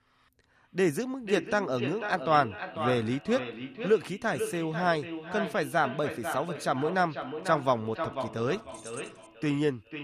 Để giữ mức nhiệt tăng ở ngưỡng an toàn, về lý thuyết, lượng khí thải CO2 cần phải giảm 7,6% mỗi năm trong vòng một thập kỷ tới. Tuy nhiên,